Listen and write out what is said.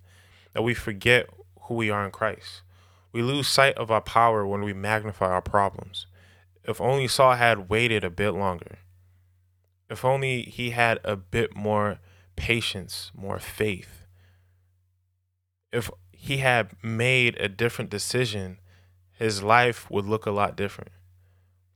that we forget who we are in Christ. We lose sight of our power when we magnify our problems. If only Saul had waited a bit longer. If only he had a bit more patience, more faith. If he had made a different decision, his life would look a lot different.